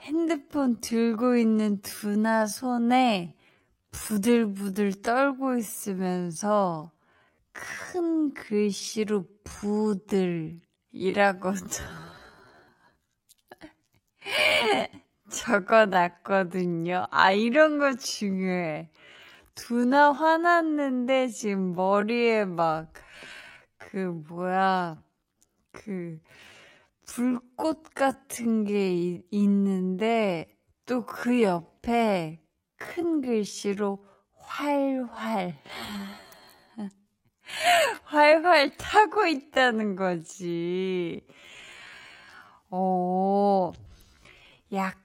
핸드폰 들고 있는 두나 손에 부들부들 떨고 있으면서 큰 글씨로 부들이라고 적어 놨거든요. 아 이런 거 중요해. 두나 화났는데 지금 머리에 막그 뭐야? 그 불꽃 같은 게 있는데 또그 옆에 큰 글씨로 활활. 활활 타고 있다는 거지. 어.